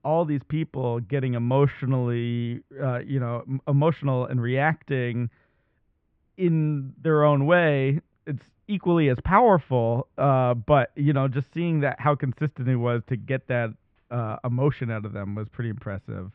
All these people getting emotionally, uh, you know, m- emotional and reacting in their own way. It's equally as powerful. Uh, but, you know, just seeing that how consistent it was to get that uh, emotion out of them was pretty impressive.